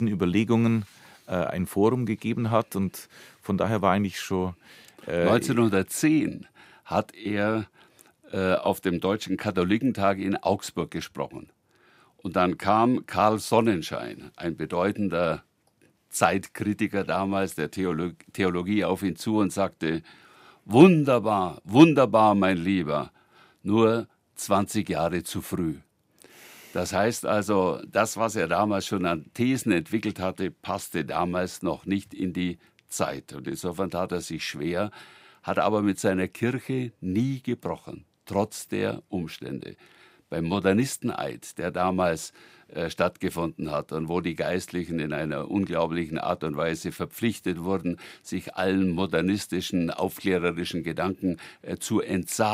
Überlegungen äh, ein Forum gegeben hat. Und von daher war ich schon... Äh, 1910 äh, hat er auf dem deutschen Katholikentag in Augsburg gesprochen und dann kam Karl Sonnenschein, ein bedeutender Zeitkritiker damals der Theologie auf ihn zu und sagte wunderbar, wunderbar, mein Lieber, nur 20 Jahre zu früh. Das heißt also, das was er damals schon an Thesen entwickelt hatte, passte damals noch nicht in die Zeit und insofern tat er sich schwer, hat aber mit seiner Kirche nie gebrochen trotz der Umstände. Beim modernisteneid, der damals äh, stattgefunden hat und wo die Geistlichen in einer unglaublichen Art und Weise verpflichtet wurden, sich allen modernistischen, aufklärerischen Gedanken äh, zu